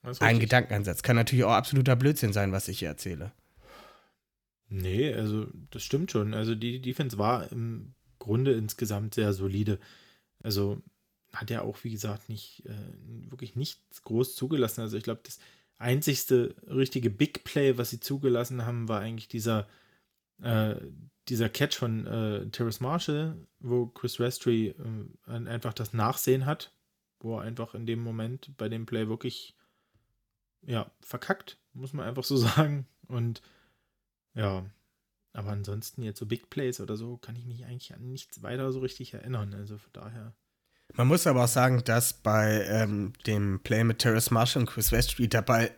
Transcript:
Ein Gedankeneinsatz. kann natürlich auch absoluter Blödsinn sein, was ich hier erzähle. Nee, also das stimmt schon. Also die Defense war im Grunde insgesamt sehr solide. Also hat er auch wie gesagt nicht äh, wirklich nichts groß zugelassen. Also ich glaube das einzigste richtige Big Play, was sie zugelassen haben, war eigentlich dieser äh, dieser Catch von äh, Terrence Marshall, wo Chris Restry äh, einfach das Nachsehen hat, wo er einfach in dem Moment bei dem Play wirklich ja verkackt, muss man einfach so sagen und ja. Aber ansonsten jetzt so Big Plays oder so, kann ich mich eigentlich an nichts weiter so richtig erinnern. Also von daher. Man muss aber auch sagen, dass bei ähm, dem Play mit Terrace Marshall und Chris West Street dabei